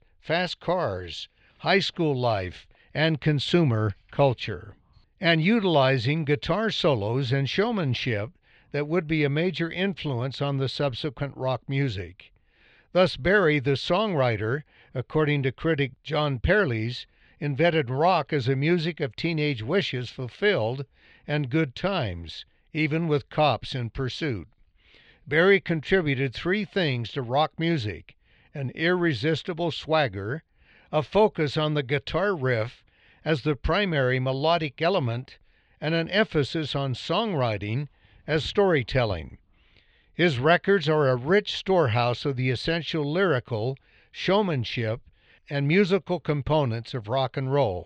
fast cars, high school life, and consumer culture, and utilizing guitar solos and showmanship. That would be a major influence on the subsequent rock music. Thus, Barry, the songwriter, according to critic John Perlees, invented rock as a music of teenage wishes fulfilled and good times, even with cops in pursuit. Barry contributed three things to rock music an irresistible swagger, a focus on the guitar riff as the primary melodic element, and an emphasis on songwriting. As storytelling. His records are a rich storehouse of the essential lyrical, showmanship, and musical components of rock and roll.